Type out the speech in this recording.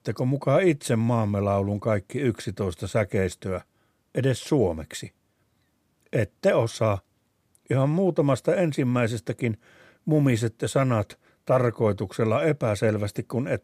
mukaan itse maamme laulun kaikki yksitoista säkeistöä edes suomeksi? Ette osaa. Ihan muutamasta ensimmäisestäkin mumisette sanat – tarkoituksella epäselvästi, kun